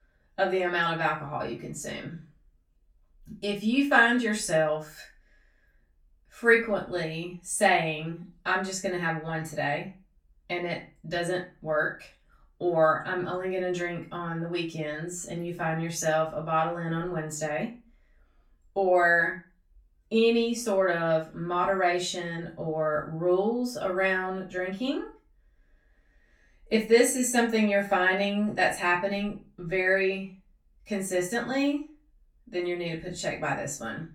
Of the amount of alcohol you consume. If you find yourself frequently saying, I'm just gonna have one today and it doesn't work, or I'm only gonna drink on the weekends and you find yourself a bottle in on Wednesday, or any sort of moderation or rules around drinking, if this is something you're finding that's happening, very consistently, then you need to put a check by this one.